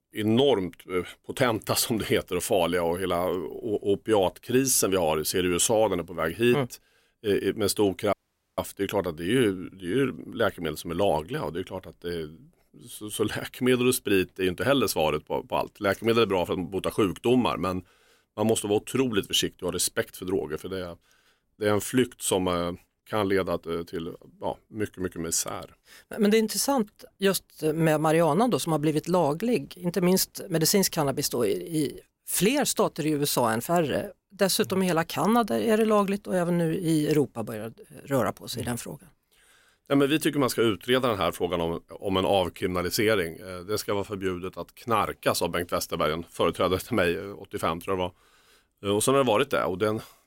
enormt potenta som det heter och farliga och hela opiatkrisen vi har i USA, den är på väg hit mm. med stor kraft. Det är klart att det är ju läkemedel som är lagliga och det är klart att det är, så läkemedel och sprit är inte heller svaret på, på allt. Läkemedel är bra för att bota sjukdomar men man måste vara otroligt försiktig och ha respekt för droger för det är, det är en flykt som kan leda till ja, mycket, mycket misär. Men det är intressant just med Mariana då som har blivit laglig. Inte minst medicinsk cannabis då, i fler stater i USA än färre. Dessutom i hela Kanada är det lagligt och även nu i Europa börjar det röra på sig i mm. den frågan. Ja, men vi tycker man ska utreda den här frågan om, om en avkriminalisering. Det ska vara förbjudet att knarka sa Bengt Westerberg, en företrädare till mig, 85 tror jag var. Och så har det varit det. Och den,